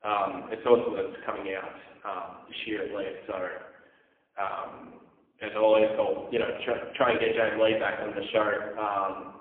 it's awesome that it's coming out um, this year at least. So um and always, I'll you know try, try and get JM Lee back on the show, um,